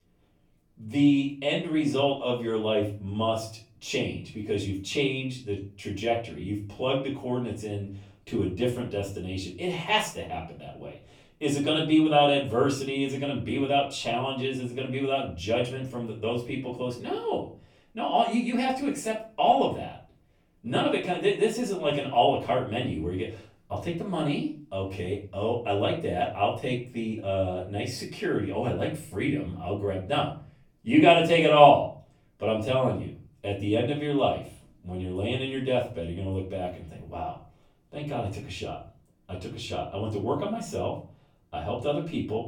the end result of your life must change because you've changed the trajectory. You've plugged the coordinates in to a different destination. It has to happen that way. Is it going to be without adversity? Is it going to be without challenges? Is it going to be without judgment from those people close? No. No, all, you, you have to accept all of that. None of it. This isn't like an a la carte menu where you get, I'll take the money. Okay. Oh, I like that. I'll take the uh, nice security. Oh, I like freedom. I'll grab. No, you got to take it all. But I'm telling you, at the end of your life, when you're laying in your deathbed, you're going to look back and think, wow, thank God I took a shot. I took a shot. I went to work on myself. I helped other people.